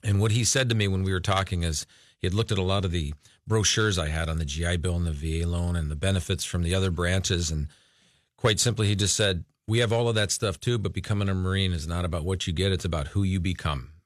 And what he said to me when we were talking is he had looked at a lot of the brochures I had on the GI Bill and the VA loan and the benefits from the other branches and quite simply he just said we have all of that stuff too but becoming a marine is not about what you get it's about who you become